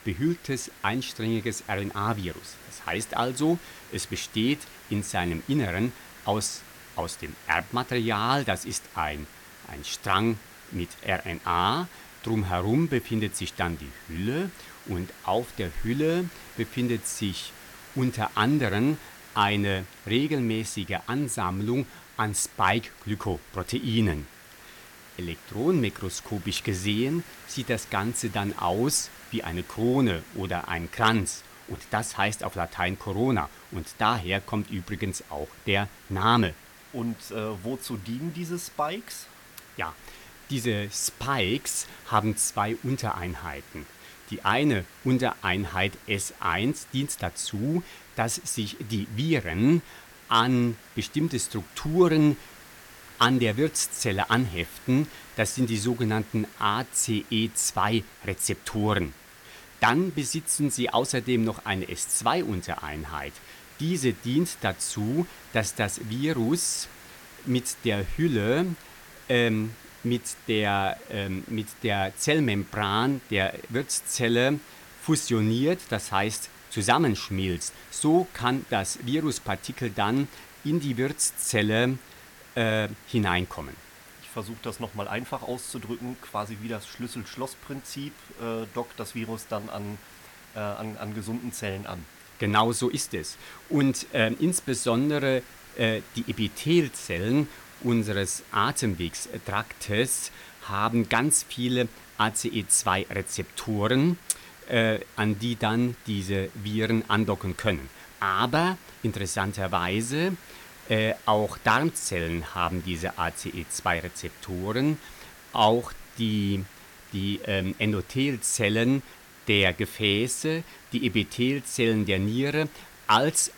behülltes, einsträngiges RNA-Virus. Das heißt also, es besteht in seinem Inneren aus, aus dem Erbmaterial. Das ist ein, ein Strang mit RNA. Drumherum befindet sich dann die Hülle und auf der Hülle befindet sich unter anderem eine regelmäßige Ansammlung an Spike Glykoproteinen. Elektronenmikroskopisch gesehen sieht das Ganze dann aus wie eine Krone oder ein Kranz und das heißt auf Latein Corona und daher kommt übrigens auch der Name. Und äh, wozu dienen diese Spikes? Ja. Diese Spikes haben zwei Untereinheiten. Die eine Untereinheit S1 dient dazu, dass sich die Viren an bestimmte Strukturen an der Wirtszelle anheften. Das sind die sogenannten ACE2-Rezeptoren. Dann besitzen sie außerdem noch eine S2-Untereinheit. Diese dient dazu, dass das Virus mit der Hülle ähm, mit der, äh, mit der Zellmembran der Wirtszelle fusioniert, das heißt zusammenschmilzt. So kann das Viruspartikel dann in die Wirtszelle äh, hineinkommen. Ich versuche das nochmal einfach auszudrücken. Quasi wie das Schlüssel-Schloss-Prinzip äh, dockt das Virus dann an, äh, an, an gesunden Zellen an. Genau so ist es. Und äh, insbesondere die epithelzellen unseres atemwegstraktes haben ganz viele ace2-rezeptoren, an die dann diese viren andocken können. aber interessanterweise auch darmzellen haben diese ace2-rezeptoren, auch die, die endothelzellen der gefäße, die epithelzellen der niere, als